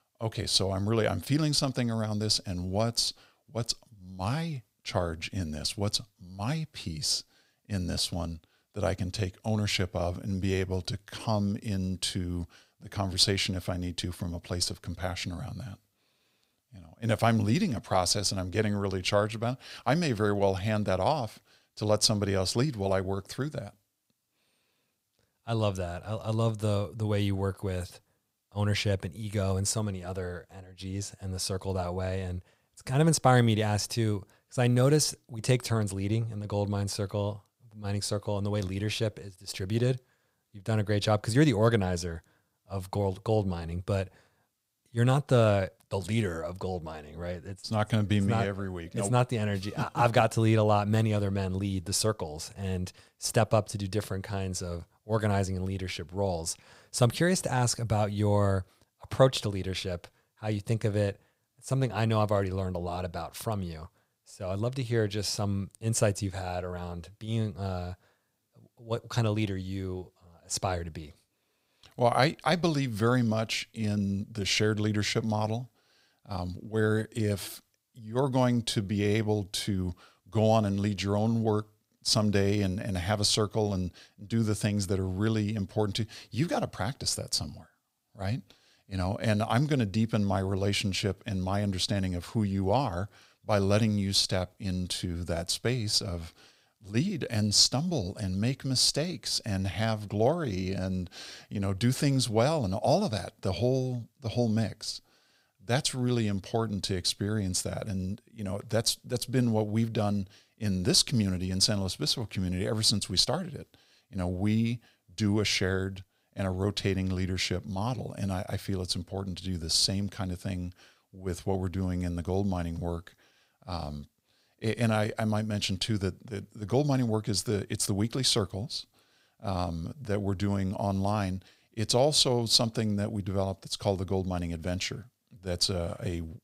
okay. So I'm really I'm feeling something around this. And what's what's my charge in this? What's my piece in this one that I can take ownership of and be able to come into the conversation if I need to from a place of compassion around that. You know, and if I'm leading a process and I'm getting really charged about it, I may very well hand that off to let somebody else lead while I work through that. I love that. I, I love the the way you work with ownership and ego and so many other energies and the circle that way. And it's kind of inspiring me to ask too, because I notice we take turns leading in the gold mine circle, the mining circle and the way leadership is distributed. You've done a great job because you're the organizer of gold mining, but you're not the, the leader of gold mining, right? It's, it's not gonna be me not, every week. Nope. It's not the energy. I've got to lead a lot. Many other men lead the circles and step up to do different kinds of organizing and leadership roles. So I'm curious to ask about your approach to leadership, how you think of it. It's something I know I've already learned a lot about from you. So I'd love to hear just some insights you've had around being a, what kind of leader you aspire to be well I, I believe very much in the shared leadership model um, where if you're going to be able to go on and lead your own work someday and, and have a circle and do the things that are really important to you you've got to practice that somewhere right you know and i'm going to deepen my relationship and my understanding of who you are by letting you step into that space of lead and stumble and make mistakes and have glory and, you know, do things well. And all of that, the whole, the whole mix, that's really important to experience that. And, you know, that's, that's been what we've done in this community in San Luis Obispo community ever since we started it, you know, we do a shared and a rotating leadership model. And I, I feel it's important to do the same kind of thing with what we're doing in the gold mining work. Um, and I, I might mention too that the, the gold mining work is the it's the weekly circles um, that we're doing online. It's also something that we developed that's called the gold mining adventure. That's a, a